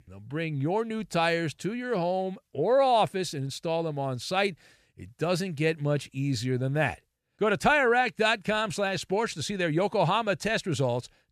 They'll bring your new tires to your home or office and install them on site. It doesn't get much easier than that. Go to tirerack.com/sports to see their Yokohama test results,